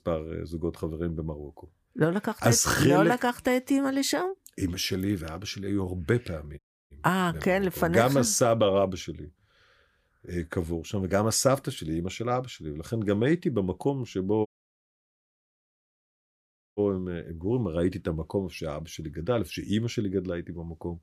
זוגות חברים במרוקו. לא לקחת, את, חיל... לא לקחת את אימא לשם? אמא שלי ואבא שלי היו הרבה פעמים. אה, כן, לפניכם? גם הסבא-רבא שלי. קבור שם וגם הסבתא שלי אימא של אבא שלי ולכן גם הייתי במקום שבו הם, הם גורים ראיתי את המקום שאבא שלי גדל איפה שאמא שלי גדלה הייתי במקום.